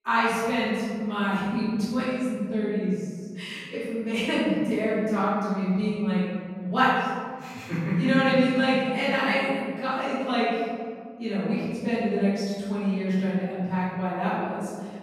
i spent my 20s and 30s if a man dared talk to me being like what you know what i mean like and i got like you know, we could spend the next 20 years trying to unpack why that was.